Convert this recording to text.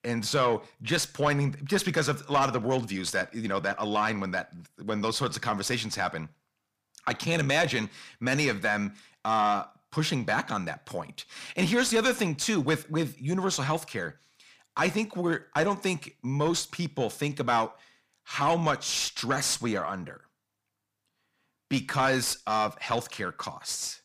and so just pointing, just because of a lot of the worldviews that, you know, that align when that, when those sorts of conversations happen, I can't imagine many of them uh, pushing back on that point. And here's the other thing too, with, with universal healthcare, I think we're, I don't think most people think about how much stress we are under because of healthcare costs,